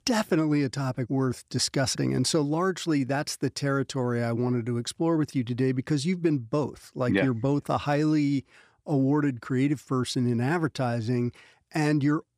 definitely a topic worth discussing. And so, largely, that's the territory I wanted to explore with you today because you've been both. Like, yeah. you're both a highly awarded creative person in advertising, and you're